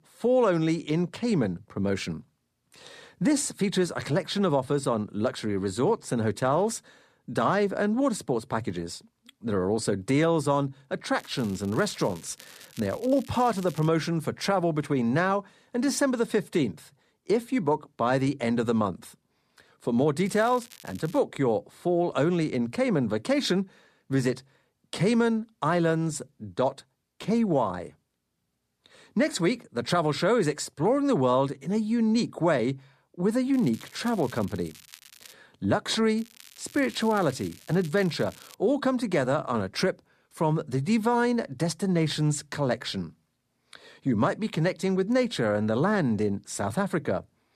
Fall Only in Cayman promotion. This features a collection of offers on luxury resorts and hotels, dive and water sports packages. There are also deals on attractions and restaurants. And They're all part of the promotion for travel between now and December the 15th if you book by the end of the month. For more details and to book your Fall Only in Cayman vacation, visit caymanislands.ky. Next week, the travel show is exploring the world in a unique way with a unique travel company. Luxury, spirituality, and adventure all come together on a trip from the Divine Destinations Collection. You might be connecting with nature and the land in South Africa.